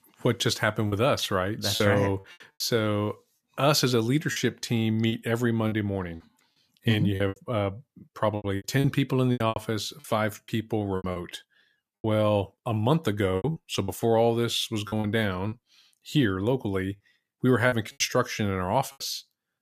what just happened with us, right? That's so, right. so. Us as a leadership team meet every Monday morning, and mm-hmm. you have uh, probably 10 people in the office, five people remote. Well, a month ago, so before all this was going down here locally, we were having construction in our office.